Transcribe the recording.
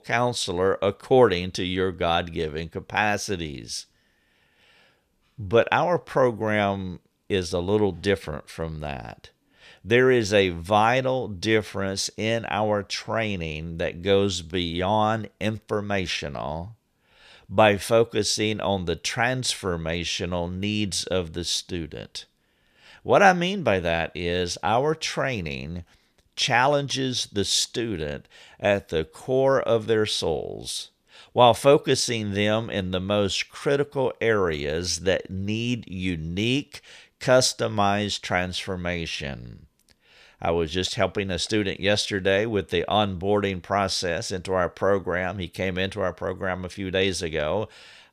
counselor according to your God-given capacities. But our program is a little different from that. There is a vital difference in our training that goes beyond informational by focusing on the transformational needs of the student. What I mean by that is our training challenges the student at the core of their souls while focusing them in the most critical areas that need unique. Customized transformation. I was just helping a student yesterday with the onboarding process into our program. He came into our program a few days ago.